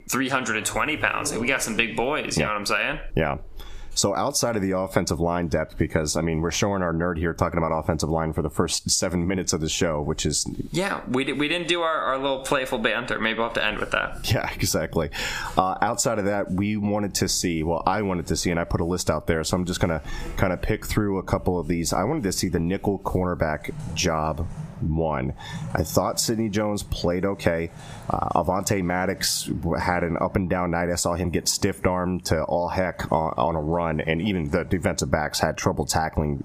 320 pounds. We got some big boys. Yeah. You know what I'm saying? Yeah. So, outside of the offensive line depth, because, I mean, we're showing our nerd here talking about offensive line for the first seven minutes of the show, which is. Yeah. We, we didn't do our, our little playful banter. Maybe we'll have to end with that. Yeah, exactly. Uh, outside of that, we wanted to see, well, I wanted to see, and I put a list out there. So I'm just going to kind of pick through a couple of these. I wanted to see the nickel cornerback job one I thought Sidney Jones played okay uh, Avante Maddox had an up and down night I saw him get stiffed arm to all heck on, on a run and even the defensive backs had trouble tackling